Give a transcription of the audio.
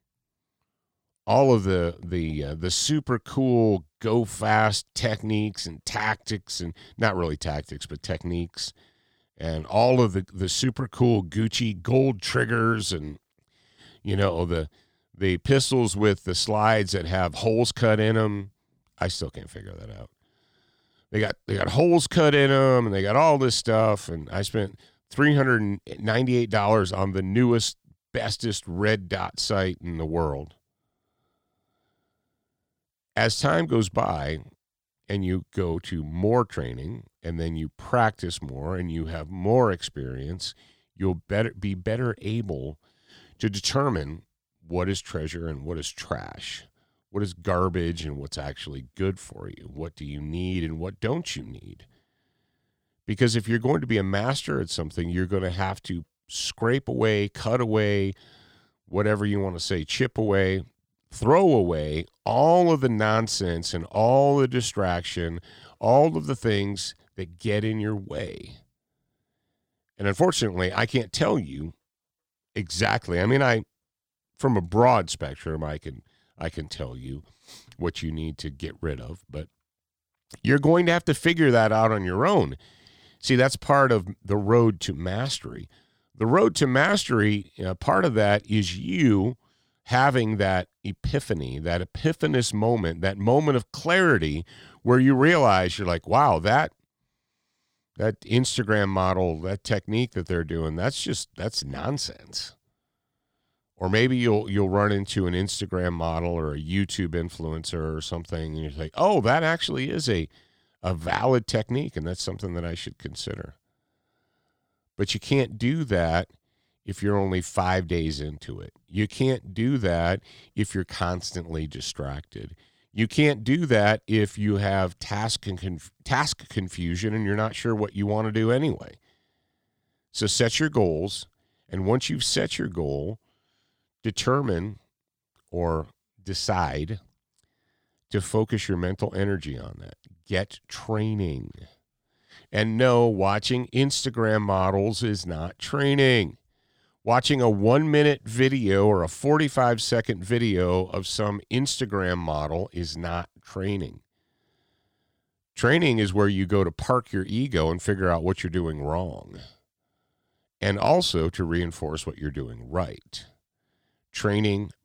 All of the, the, uh, the super cool, go fast techniques and tactics and not really tactics, but techniques and all of the, the super cool Gucci gold triggers. And you know, the, the pistols with the slides that have holes cut in them. I still can't figure that out. They got, they got holes cut in them and they got all this stuff. And I spent $398 on the newest, bestest red dot site in the world. As time goes by and you go to more training and then you practice more and you have more experience you'll better be better able to determine what is treasure and what is trash what is garbage and what's actually good for you what do you need and what don't you need because if you're going to be a master at something you're going to have to scrape away cut away whatever you want to say chip away throw away all of the nonsense and all the distraction all of the things that get in your way and unfortunately i can't tell you exactly i mean i from a broad spectrum i can i can tell you what you need to get rid of but you're going to have to figure that out on your own see that's part of the road to mastery the road to mastery you know, part of that is you. Having that epiphany, that epiphanous moment, that moment of clarity where you realize you're like, wow, that that Instagram model, that technique that they're doing, that's just that's nonsense. Or maybe you'll you'll run into an Instagram model or a YouTube influencer or something, and you're like, oh, that actually is a, a valid technique, and that's something that I should consider. But you can't do that if you're only 5 days into it you can't do that if you're constantly distracted you can't do that if you have task and con- task confusion and you're not sure what you want to do anyway so set your goals and once you've set your goal determine or decide to focus your mental energy on that get training and no watching instagram models is not training Watching a 1 minute video or a 45 second video of some instagram model is not training. Training is where you go to park your ego and figure out what you're doing wrong and also to reinforce what you're doing right. Training,